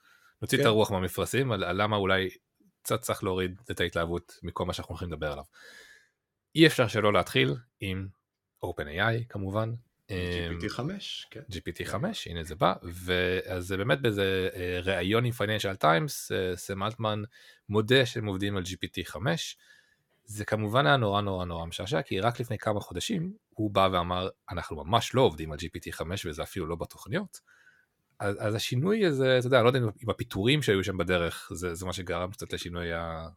נוציא את כן. הרוח מהמפרשים, על, על למה אולי קצת צריך להוריד את ההתלהבות מכל מה שאנחנו הולכים לדבר עליו. אי אפשר שלא להתחיל עם OpenAI כמובן. GPT 5, כן. GPT 5 כן. הנה זה, זה, זה, זה, זה, זה, זה, זה. זה בא, אז ו- זה באמת באיזה ראיון עם פיננשיאל טיימס, סם אלטמן מודה שהם עובדים על GPT 5, זה כמובן היה נורא נורא נורא משעשע כי רק לפני כמה חודשים הוא בא ואמר אנחנו ממש לא עובדים על GPT 5 וזה אפילו לא בתוכניות, אז, אז השינוי הזה, אתה יודע, אני לא יודע אם הפיתורים שהיו שם בדרך זה, זה מה שגרם קצת לשינוי